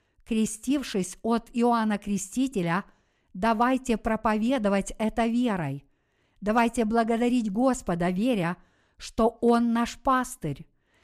крестившись от Иоанна Крестителя, давайте проповедовать это верой. Давайте благодарить Господа, веря, что Он наш пастырь.